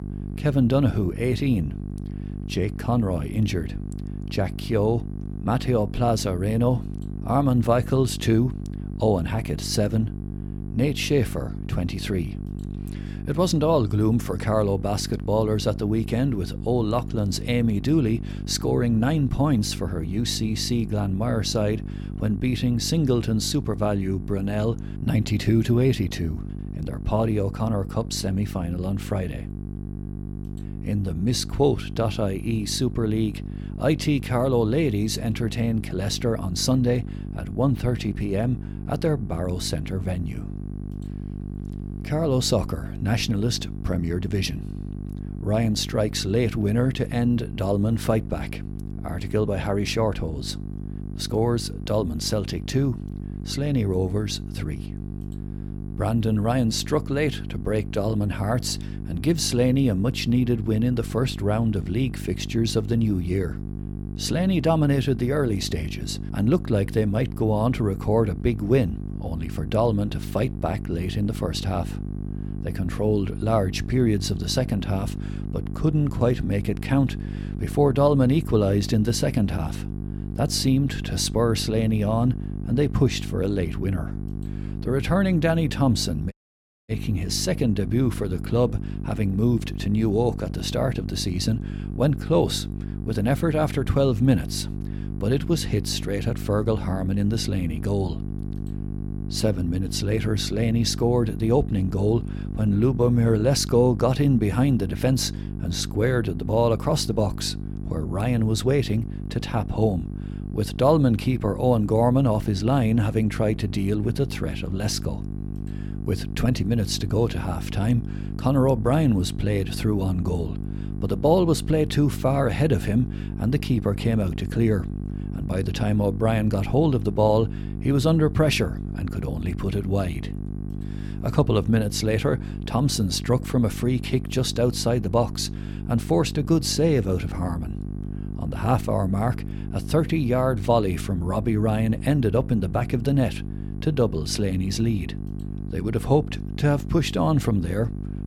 Kevin Dunnehu eighteen, Jake Conroy injured, Jack Keogh, Matteo Plazareno, Armand Vychals two, Owen Hackett seven, Nate Schaefer twenty-three. It wasn't all gloom for Carlo basketballers at the weekend, with O'Loughlin's Amy Dooley scoring nine points for her UCC Meyer side. When beating Singleton super value Brunel 92-82 in their Paddy O'Connor Cup semi-final on Friday. In the misquote.ie Super League, I.T. Carlo Ladies entertain Killester on Sunday at 1.30 p.m. at their Barrow Center venue. Carlo Soccer, Nationalist Premier Division. Ryan Strikes late winner to end Dolman Fightback. Article by Harry Shorto's. Scores Dolman Celtic 2, Slaney Rovers 3. Brandon Ryan struck late to break Dolman hearts and give Slaney a much needed win in the first round of league fixtures of the new year. Slaney dominated the early stages and looked like they might go on to record a big win, only for Dolman to fight back late in the first half. They controlled large periods of the second half but couldn't quite make it count before Dolman equalised in the second half. That seemed to spur Slaney on, and they pushed for a late winner. The returning Danny Thompson, making his second debut for the club, having moved to New Oak at the start of the season, went close with an effort after 12 minutes, but it was hit straight at Fergal Harmon in the Slaney goal. Seven minutes later, Slaney scored the opening goal when Lubomir Lesko got in behind the defence and squared the ball across the box, where Ryan was waiting to tap home. With Dolman keeper Owen Gorman off his line having tried to deal with the threat of Lesko. With 20 minutes to go to half time, Conor O'Brien was played through on goal, but the ball was played too far ahead of him and the keeper came out to clear. And by the time O'Brien got hold of the ball, he was under pressure and could only put it wide. A couple of minutes later, Thompson struck from a free kick just outside the box and forced a good save out of Harmon. On the half-hour mark, a thirty yard volley from Robbie Ryan ended up in the back of the net to double Slaney's lead. They would have hoped to have pushed on from there,